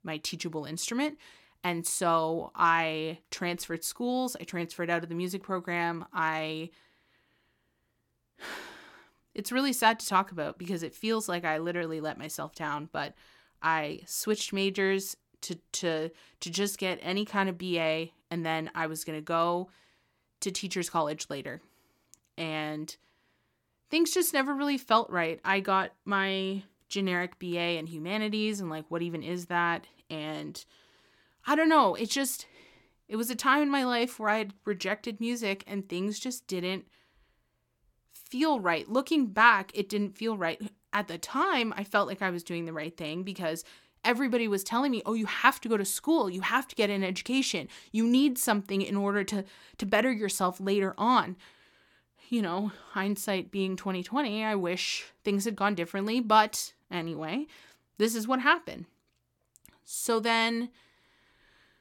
my teachable instrument and so i transferred schools i transferred out of the music program i it's really sad to talk about because it feels like i literally let myself down but i switched majors to to to just get any kind of BA and then I was gonna go to teachers college later. And things just never really felt right. I got my generic BA in humanities and like what even is that? And I don't know. It just it was a time in my life where I had rejected music and things just didn't feel right. Looking back, it didn't feel right. At the time I felt like I was doing the right thing because everybody was telling me oh you have to go to school you have to get an education you need something in order to to better yourself later on you know hindsight being 2020 i wish things had gone differently but anyway this is what happened so then